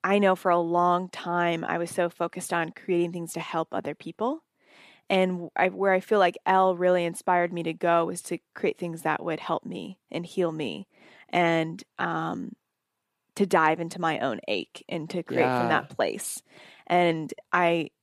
I know for a long time, I was so focused on creating things to help other people. And I, where I feel like Elle really inspired me to go was to create things that would help me and heal me. And, um, to dive into my own ache and to create yeah. from that place. And I